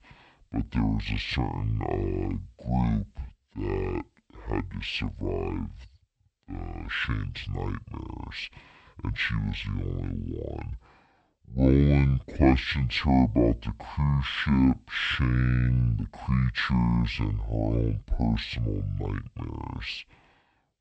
but there was a certain uh, group that had to survive uh, Shane's nightmares, and she was the only one. Roland questions her about the cruise ship, Shane, the creatures, and her own personal nightmares.